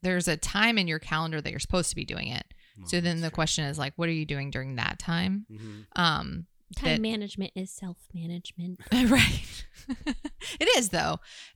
there's a time in your calendar that you're supposed to be doing it oh, so then the true. question is like what are you doing during that time mm-hmm. um time that, management is self-management right it is though